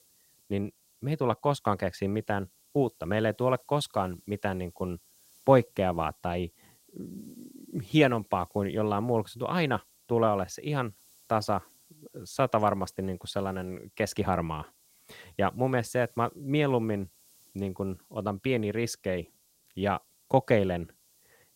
niin me ei tulla koskaan keksiä mitään uutta. Meillä ei tule koskaan mitään niin poikkeavaa tai hienompaa kuin jollain muulla, aina tulee olemaan se ihan tasa, sata varmasti niin kuin sellainen keskiharmaa. Ja mun mielestä se, että mä mieluummin niin otan pieni riskejä ja kokeilen